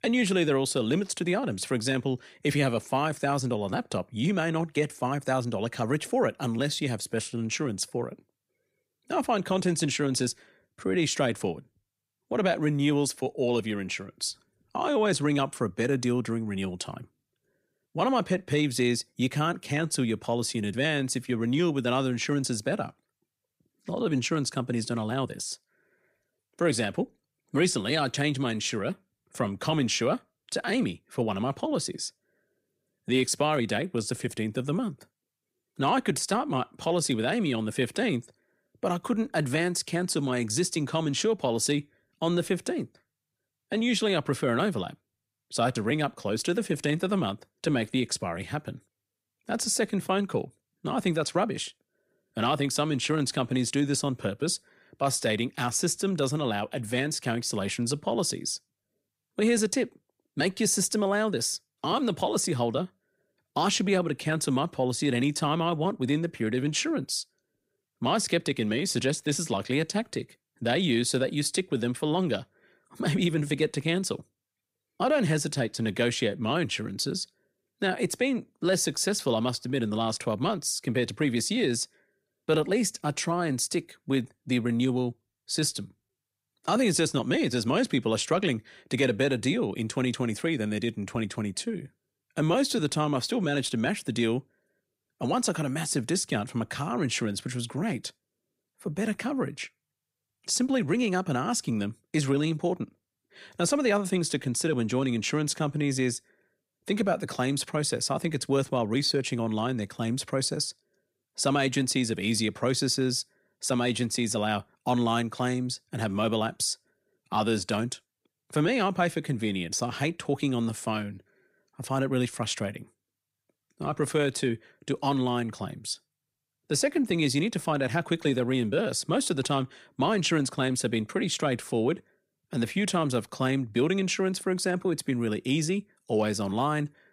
And usually there are also limits to the items. For example, if you have a $5,000 laptop, you may not get $5,000 coverage for it unless you have special insurance for it. Now, I find contents insurance is pretty straightforward. What about renewals for all of your insurance? I always ring up for a better deal during renewal time. One of my pet peeves is you can't cancel your policy in advance if your renewal with another insurance is better. A lot of insurance companies don't allow this. For example, recently I changed my insurer from Cominsure to Amy for one of my policies. The expiry date was the 15th of the month. Now I could start my policy with Amy on the 15th, but I couldn't advance cancel my existing Cominsure policy on the 15th. And usually I prefer an overlap. So, I had to ring up close to the 15th of the month to make the expiry happen. That's a second phone call. No, I think that's rubbish. And I think some insurance companies do this on purpose by stating our system doesn't allow advanced cancellations of policies. Well, here's a tip make your system allow this. I'm the policy holder. I should be able to cancel my policy at any time I want within the period of insurance. My skeptic in me suggests this is likely a tactic they use so that you stick with them for longer, or maybe even forget to cancel. I don't hesitate to negotiate my insurances. Now, it's been less successful, I must admit, in the last 12 months compared to previous years, but at least I try and stick with the renewal system. I think it's just not me, it's just most people are struggling to get a better deal in 2023 than they did in 2022. And most of the time, I've still managed to match the deal. And once I got a massive discount from a car insurance, which was great for better coverage, simply ringing up and asking them is really important now some of the other things to consider when joining insurance companies is think about the claims process i think it's worthwhile researching online their claims process some agencies have easier processes some agencies allow online claims and have mobile apps others don't for me i pay for convenience i hate talking on the phone i find it really frustrating i prefer to do online claims the second thing is you need to find out how quickly they're reimbursed most of the time my insurance claims have been pretty straightforward and the few times I've claimed building insurance, for example, it's been really easy, always online,